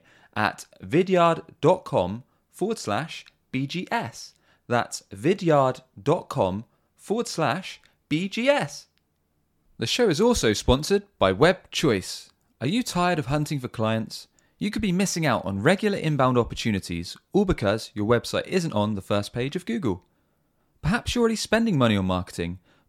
at vidyard.com forward slash bgs. that's vidyard.com forward slash bgs. the show is also sponsored by web choice. are you tired of hunting for clients? you could be missing out on regular inbound opportunities all because your website isn't on the first page of google. perhaps you're already spending money on marketing,